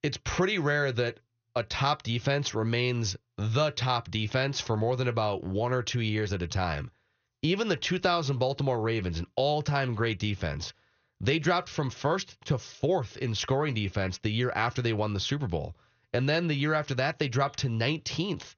It's pretty rare that a top defense remains the top defense for more than about one or two years at a time. Even the two thousand Baltimore Ravens, an all-time great defense. They dropped from 1st to 4th in scoring defense the year after they won the Super Bowl. And then the year after that, they dropped to 19th.